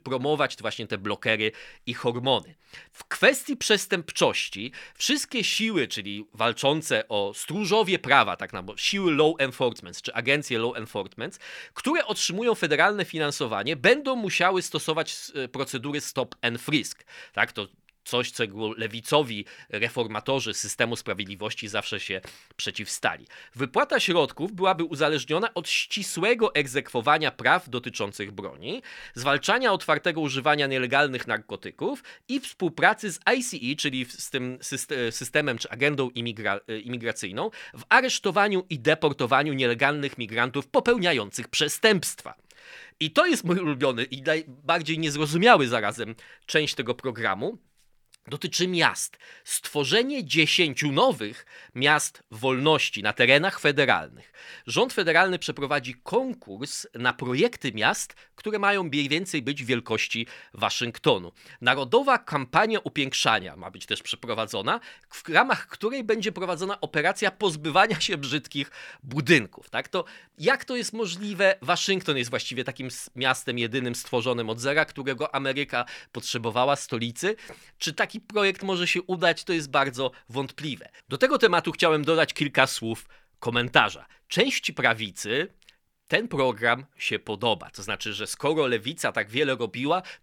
promować właśnie te blokery i hormony. W kwestii przestępczości wszystkie siły, czyli walczące o stróżowie prawa, tak na bo siły law enforcement, czy agencje law enforcement, które otrzymują federalne finansowanie, będą musiały stosować procedury stop and free. Tak, To coś, co lewicowi reformatorzy systemu sprawiedliwości zawsze się przeciwstali. Wypłata środków byłaby uzależniona od ścisłego egzekwowania praw dotyczących broni, zwalczania otwartego używania nielegalnych narkotyków i współpracy z ICE, czyli z tym systemem czy agendą imigra- imigracyjną, w aresztowaniu i deportowaniu nielegalnych migrantów popełniających przestępstwa. I to jest mój ulubiony i najbardziej niezrozumiały zarazem część tego programu. Dotyczy miast. Stworzenie dziesięciu nowych miast wolności na terenach federalnych. Rząd federalny przeprowadzi konkurs na projekty miast, które mają mniej więcej być wielkości Waszyngtonu. Narodowa kampania upiększania ma być też przeprowadzona, w ramach której będzie prowadzona operacja pozbywania się brzydkich budynków. Tak to, jak to jest możliwe? Waszyngton jest właściwie takim miastem jedynym stworzonym od zera, którego Ameryka potrzebowała stolicy? Czy taki Projekt może się udać, to jest bardzo wątpliwe. Do tego tematu chciałem dodać kilka słów komentarza. Części prawicy ten program się podoba. To znaczy, że skoro lewica tak wiele robiła,